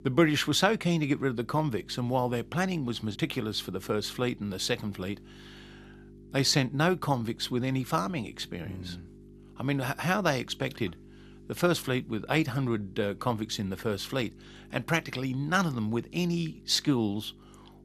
The British were so keen to get rid of the convicts, and while their planning was meticulous for the First Fleet and the Second Fleet, they sent no convicts with any farming experience. Mm. I mean, h- how they expected. The first fleet with 800 uh, convicts in the first fleet, and practically none of them with any skills